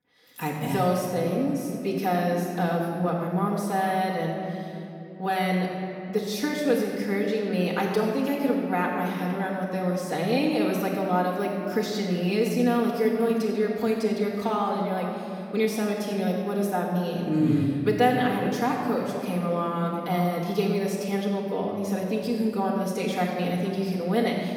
I bet. those things because of what my mom said and when. The church was encouraging me. I don't think I could wrap my head around what they were saying. It was like a lot of like Christianese, you know, like you're anointed, you're appointed, you're called. And you're like, when you're 17, you're like, what does that mean? Mm. But then I had a track coach who came along and he gave me this tangible goal. And he said, I think you can go onto the state track meet and I think you can win it.